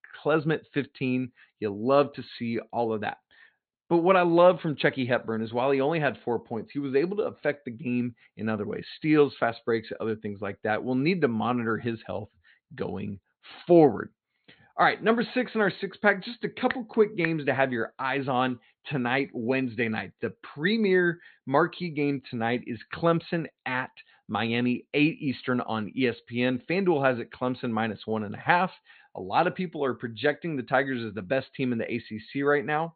Klesmet, 15. You love to see all of that. But what I love from Chucky Hepburn is while he only had four points, he was able to affect the game in other ways steals, fast breaks, other things like that. We'll need to monitor his health going forward. All right, number six in our six pack. Just a couple quick games to have your eyes on tonight, Wednesday night. The premier marquee game tonight is Clemson at Miami, 8 Eastern on ESPN. FanDuel has it Clemson minus one and a half. A lot of people are projecting the Tigers as the best team in the ACC right now.